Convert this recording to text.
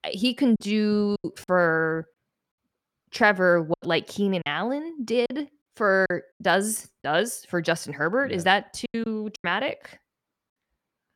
he can do for Trevor what like Keenan Allen did for does does for Justin Herbert. Yeah. Is that too dramatic?